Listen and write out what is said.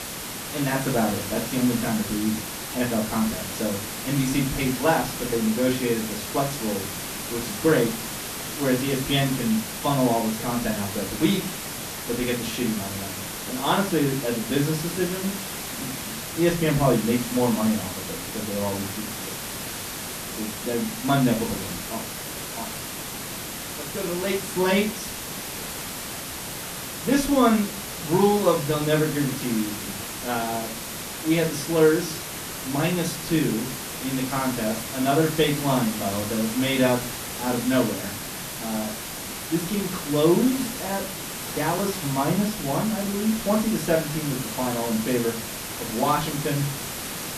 And that's about it. That's the only time that they use NFL content. So NBC pays less, but they negotiated this flex rule, which is great. Whereas ESPN can funnel all this content out throughout the week, but they get the shitty Monday night games. And honestly, as a business decision, ESPN probably makes more money off of it because they have all these stupid shows. But their, their Monday night football games are awful. Let's go to the late slate. This one, rule of they'll never give it to you easy. Uh, we had the slurs minus two in the contest, another fake line, Mo, that was made up out of nowhere. Uh, this game closed at Dallas minus one, I believe. 20 to 17 was the final in favor of Washington.